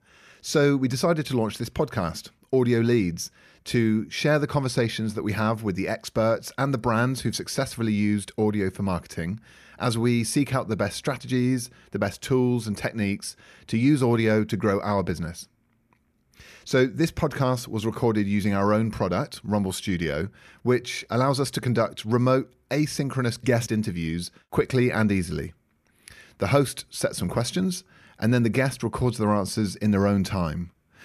So, we decided to launch this podcast, Audio Leads. To share the conversations that we have with the experts and the brands who've successfully used audio for marketing as we seek out the best strategies, the best tools and techniques to use audio to grow our business. So, this podcast was recorded using our own product, Rumble Studio, which allows us to conduct remote asynchronous guest interviews quickly and easily. The host sets some questions, and then the guest records their answers in their own time.